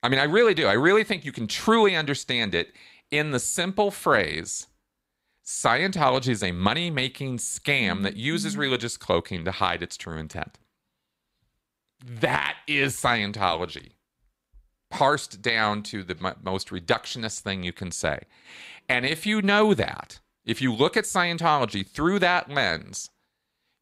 I mean, I really do. I really think you can truly understand it in the simple phrase Scientology is a money making scam that uses religious cloaking to hide its true intent. That is Scientology, parsed down to the most reductionist thing you can say. And if you know that, if you look at Scientology through that lens,